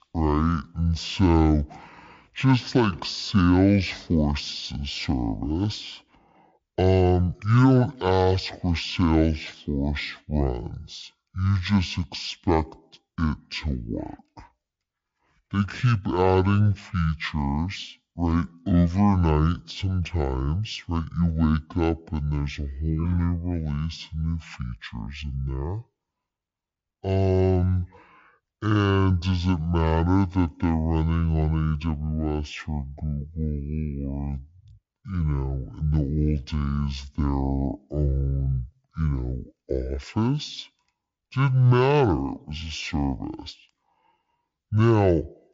right and so just like salesforce is a service um, you don't ask where Salesforce runs. You just expect it to work. They keep adding features, right? Overnight sometimes, right? You wake up and there's a whole yeah. new release and new features in there. Um, and does it matter that they're running on AWS or Google or, you know, in the old days, their own you know, office? Didn't matter. It was a service. Now,